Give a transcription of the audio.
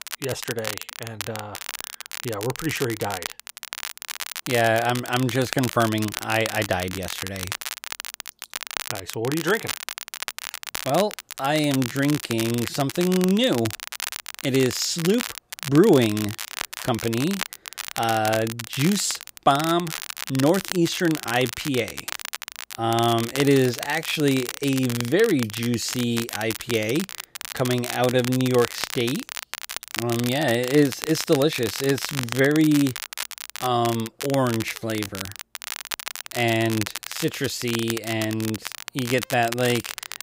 yesterday and uh yeah we're pretty sure he died. Yeah, I'm I'm just confirming I, I died yesterday. Nice. Well what are you drinking? Well, I am drinking something new. It is Sloop Brewing Company uh juice bomb northeastern IPA. Um, it is actually a very juicy IPA coming out of New York State. Um, yeah, it's it's delicious. It's very um, orange flavor and citrusy, and you get that like